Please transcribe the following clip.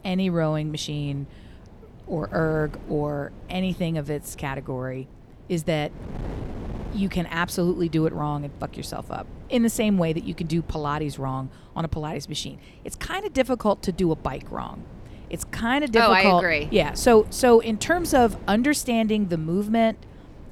any rowing machine, or erg, or anything of its category, is that you can absolutely do it wrong and fuck yourself up. In the same way that you can do Pilates wrong on a Pilates machine, it's kind of difficult to do a bike wrong. It's kind of difficult. Oh, I agree. Yeah. So, so in terms of understanding the movement.